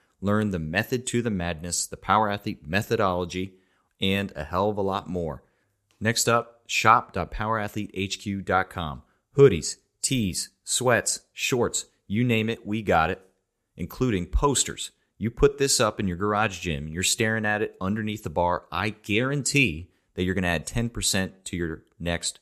learn the method to the madness, the Power Athlete methodology, and a hell of a lot more. Next up, shop.powerathletehq.com. Hoodies, tees, sweats, shorts, you name it, we got it, including posters. You put this up in your garage gym, you're staring at it underneath the bar, I guarantee that you're going to add 10% to your next